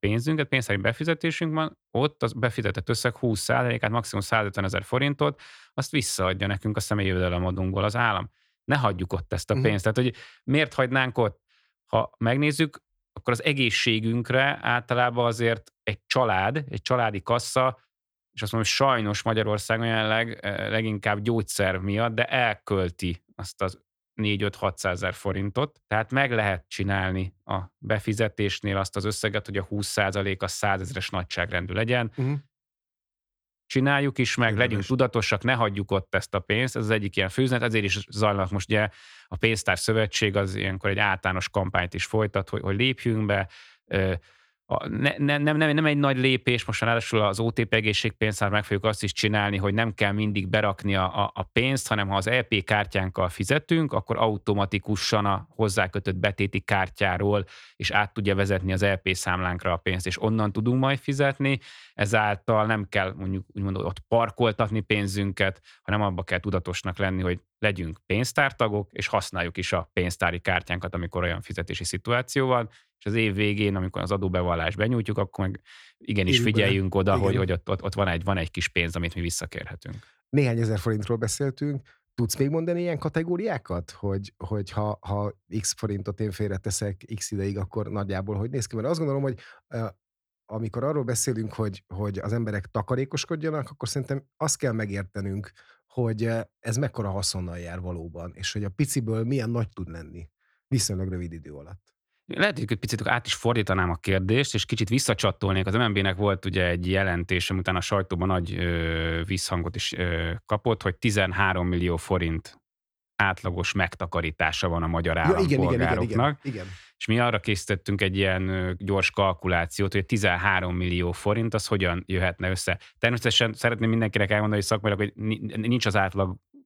pénzünket, pénzügyi befizetésünk van, ott az befizetett összeg 20 át maximum 150 ezer forintot, azt visszaadja nekünk a személyi az állam. Ne hagyjuk ott ezt a pénzt. Uh-huh. Tehát, hogy miért hagynánk ott? Ha megnézzük, akkor az egészségünkre általában azért egy család, egy családi kassa, és azt mondom, hogy sajnos Magyarország jelenleg leginkább gyógyszer miatt, de elkölti azt az 4-5-600 forintot. Tehát meg lehet csinálni a befizetésnél azt az összeget, hogy a 20% a 100 ezeres nagyságrendű legyen. Uh-huh. Csináljuk is, meg Igen, legyünk is. tudatosak, ne hagyjuk ott ezt a pénzt, ez az egyik ilyen főzet, ezért is zajlanak most ugye? A Pénztárszövetség az ilyenkor egy általános kampányt is folytat, hogy, hogy lépjünk be. Ö, a, ne, nem, nem, nem egy nagy lépés. Mostanául az OTP-egészségpénzár meg fogjuk azt is csinálni, hogy nem kell mindig berakni a, a pénzt, hanem ha az LP kártyánkkal fizetünk, akkor automatikusan a hozzákötött betéti kártyáról és át tudja vezetni az LP számlánkra a pénzt, és onnan tudunk majd fizetni. Ezáltal nem kell mondjuk ott parkoltatni pénzünket, hanem abba kell tudatosnak lenni, hogy legyünk pénztártagok, és használjuk is a pénztári kártyánkat, amikor olyan fizetési szituáció van. És az év végén, amikor az adóbevallás benyújtjuk, akkor meg igenis Évben. figyeljünk oda, Igen. hogy ott, ott van, egy, van egy kis pénz, amit mi visszakérhetünk. Néhány ezer forintról beszéltünk. Tudsz még mondani ilyen kategóriákat, hogy, hogy ha, ha X forintot én félreteszek X ideig, akkor nagyjából hogy néz ki? Mert azt gondolom, hogy amikor arról beszélünk, hogy, hogy az emberek takarékoskodjanak, akkor szerintem azt kell megértenünk, hogy ez mekkora haszonnal jár valóban, és hogy a piciből milyen nagy tud lenni viszonylag rövid idő alatt. Lehet, hogy egy picit át is fordítanám a kérdést, és kicsit visszacsattolnék. Az MNB-nek volt ugye egy jelentésem, utána a sajtóban nagy visszhangot is ö, kapott, hogy 13 millió forint átlagos megtakarítása van a magyar ja, állampolgároknak. Igen, igen, igen, igen, igen. És mi arra készítettünk egy ilyen gyors kalkulációt, hogy a 13 millió forint az hogyan jöhetne össze. Természetesen szeretném mindenkinek elmondani, hogy szakmai, hogy nincs az átlag,